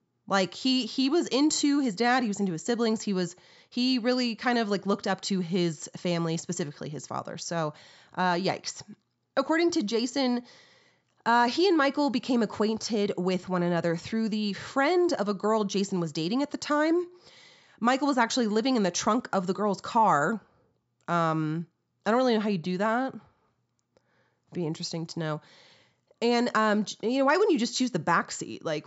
like he he was into his dad he was into his siblings he was he really kind of like looked up to his family specifically his father so uh, yikes according to jason uh, he and michael became acquainted with one another through the friend of a girl jason was dating at the time michael was actually living in the trunk of the girl's car um, i don't really know how you do that be interesting to know and um, you know why wouldn't you just choose the back seat